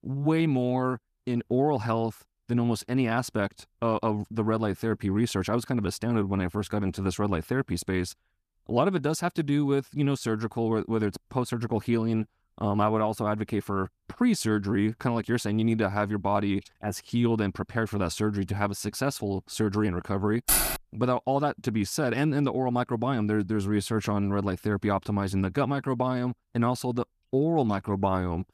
way more in oral health than almost any aspect of the red light therapy research i was kind of astounded when i first got into this red light therapy space a lot of it does have to do with you know surgical whether it's post-surgical healing um, i would also advocate for pre-surgery kind of like you're saying you need to have your body as healed and prepared for that surgery to have a successful surgery and recovery but all that to be said and in the oral microbiome there, there's research on red light therapy optimizing the gut microbiome and also the oral microbiome